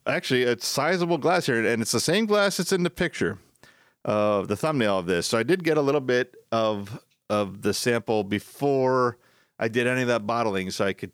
actually a sizable glass here and it's the same glass that's in the picture of the thumbnail of this so i did get a little bit of, of the sample before i did any of that bottling so i could